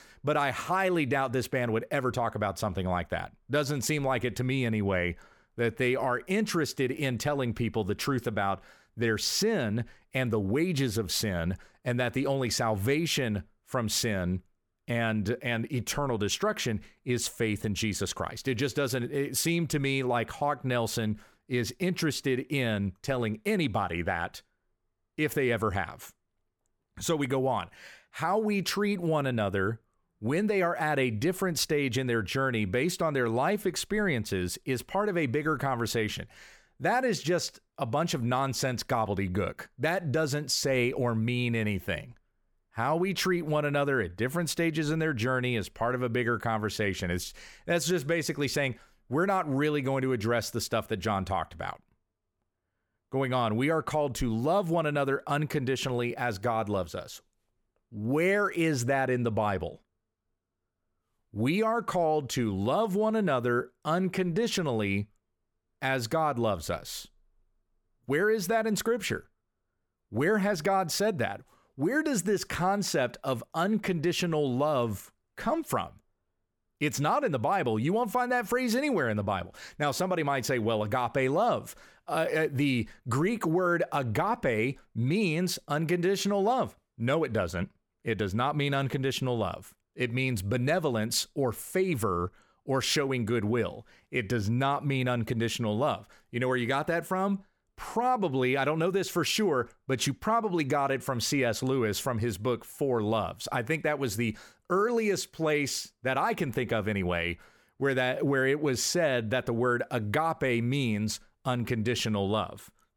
But I highly doubt this band would ever talk about something like that. Doesn't seem like it to me, anyway, that they are interested in telling people the truth about their sin and the wages of sin, and that the only salvation from sin and and eternal destruction is faith in Jesus Christ. It just doesn't it seem to me like Hawk Nelson is interested in telling anybody that, if they ever have. So we go on. How we treat one another when they are at a different stage in their journey based on their life experiences is part of a bigger conversation. That is just a bunch of nonsense gobbledygook that doesn't say or mean anything how we treat one another at different stages in their journey is part of a bigger conversation it's that's just basically saying we're not really going to address the stuff that john talked about going on we are called to love one another unconditionally as god loves us where is that in the bible we are called to love one another unconditionally as god loves us where is that in scripture? Where has God said that? Where does this concept of unconditional love come from? It's not in the Bible. You won't find that phrase anywhere in the Bible. Now, somebody might say, well, agape love. Uh, uh, the Greek word agape means unconditional love. No, it doesn't. It does not mean unconditional love. It means benevolence or favor or showing goodwill. It does not mean unconditional love. You know where you got that from? Probably, I don't know this for sure, but you probably got it from CS Lewis from his book Four Loves. I think that was the earliest place that I can think of anyway where that where it was said that the word agape means unconditional love.